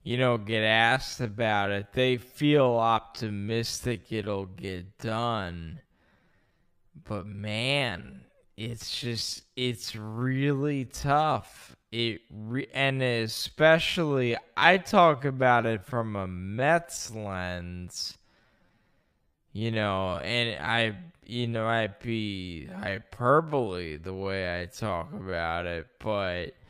you know, get asked about it, they feel optimistic it'll get done. But man, it's just it's really tough. It re- and especially I talk about it from a Mets lens, you know. And I, you know, it might be hyperbole the way I talk about it. But